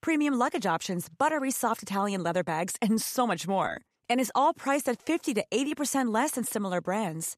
premium luggage options, buttery soft Italian leather bags, and so much more. And is all priced at fifty to eighty percent less than similar brands.